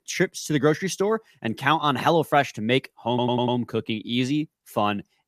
trips to the grocery store and count on HelloFresh to make home cooking easy, fun,